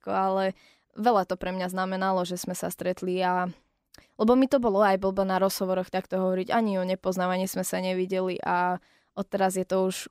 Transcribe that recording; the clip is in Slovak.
ale veľa to pre mňa znamenalo, že sme sa stretli a lebo mi to bolo aj blbo na rozhovoroch takto hovoriť, ani o nepoznávaní sme sa nevideli a odteraz je to už